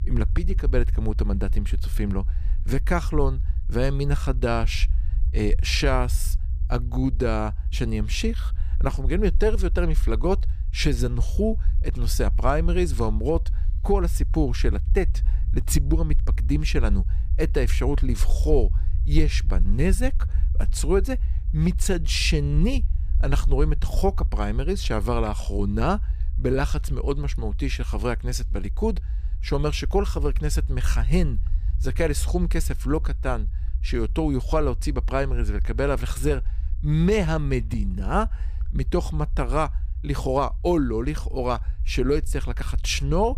אם לפיד יקבל את כמות המנדטים שצופים לו, וכחלון, והימין החדש, ש"ס, אגודה, שאני אמשיך. אנחנו מגיעים יותר ויותר מפלגות שזנחו את נושא הפריימריז, ואומרות כל הסיפור של לתת לציבור המתפקדים שלנו את האפשרות לבחור, יש בה נזק, עצרו את זה. מצד שני, אנחנו רואים את חוק הפריימריז שעבר לאחרונה, בלחץ מאוד משמעותי של חברי הכנסת בליכוד. שאומר שכל חבר כנסת מכהן זכאי לסכום כסף לא קטן שאותו הוא יוכל להוציא בפריימריז ולקבל עליו החזר מהמדינה מתוך מטרה לכאורה או לא לכאורה שלא יצטרך לקחת שנור.